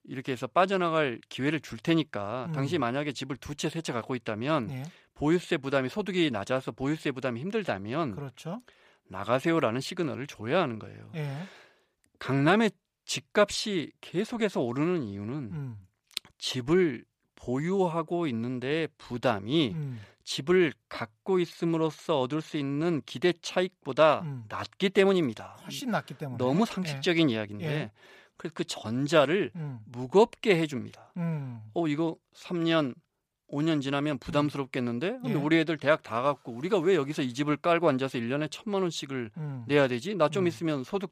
음. 이렇게 해서 빠져나갈 기회를 줄 테니까 음. 당시 만약에 집을 두채세채 채 갖고 있다면 예. 보유세 부담이 소득이 낮아서 보유세 부담이 힘들다면 그렇죠. 나가세요라는 시그널을 줘야 하는 거예요. 예. 강남의 집값이 계속해서 오르는 이유는 음. 집을 보유하고 있는데 부담이 음. 집을 갖고 있음으로써 얻을 수 있는 기대 차익보다 음. 낮기 때문입니다. 훨씬 낮기 때문에 너무 상식적인 예. 이야기인데 예. 그그 전자를 음. 무겁게 해줍니다. 음. 어 이거 3 년, 5년 지나면 부담스럽겠는데 음. 근데 예. 우리 애들 대학 다 갔고 우리가 왜 여기서 이 집을 깔고 앉아서 1 년에 천만 원씩을 음. 내야 되지? 나좀 음. 있으면